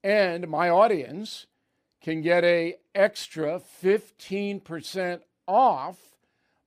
and my audience can get a extra 15% off